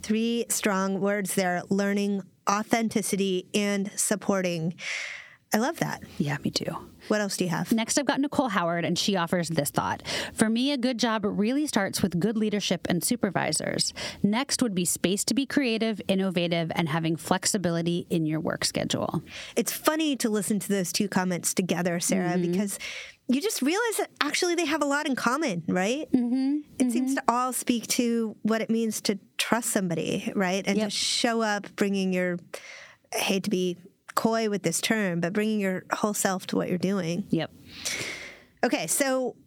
three strong words there learning Authenticity and supporting. I love that. Yeah, me too. What else do you have? Next, I've got Nicole Howard, and she offers this thought For me, a good job really starts with good leadership and supervisors. Next would be space to be creative, innovative, and having flexibility in your work schedule. It's funny to listen to those two comments together, Sarah, mm-hmm. because you just realize that actually they have a lot in common, right? Mm-hmm. It mm-hmm. seems to all speak to what it means to trust somebody right and yep. just show up bringing your I hate to be coy with this term but bringing your whole self to what you're doing yep okay so